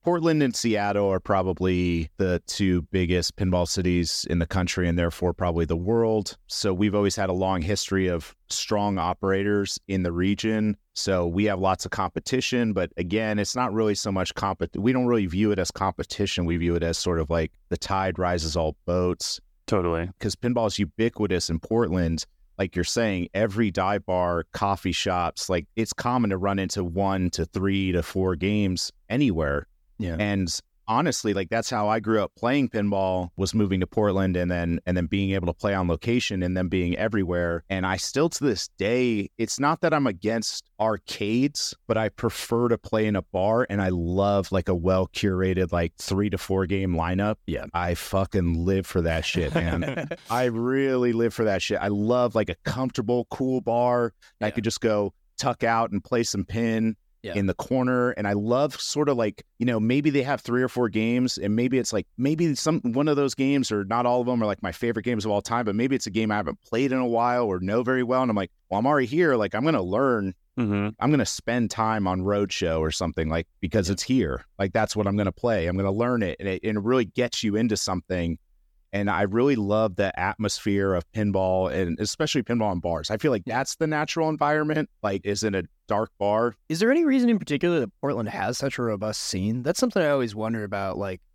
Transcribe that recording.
Portland and Seattle are probably the two biggest pinball cities in the country and therefore probably the world. So we've always had a long history of strong operators in the region, so we have lots of competition, but again, it's not really so much competition. We don't really view it as competition. We view it as sort of like the tide rises all boats totally cuz pinball is ubiquitous in portland like you're saying every dive bar coffee shops like it's common to run into one to three to four games anywhere yeah and honestly like that's how i grew up playing pinball was moving to portland and then and then being able to play on location and then being everywhere and i still to this day it's not that i'm against arcades but i prefer to play in a bar and i love like a well-curated like three to four game lineup yeah i fucking live for that shit man i really live for that shit i love like a comfortable cool bar yeah. that i could just go tuck out and play some pin yeah. In the corner, and I love sort of like you know maybe they have three or four games, and maybe it's like maybe some one of those games or not all of them are like my favorite games of all time, but maybe it's a game I haven't played in a while or know very well, and I'm like, well, I'm already here, like I'm gonna learn, mm-hmm. I'm gonna spend time on Roadshow or something like because yeah. it's here, like that's what I'm gonna play, I'm gonna learn it, and it, it really gets you into something, and I really love the atmosphere of pinball and especially pinball and bars. I feel like that's the natural environment, like isn't it? Dark bar. Is there any reason in particular that Portland has such a robust scene? That's something I always wonder about. Like,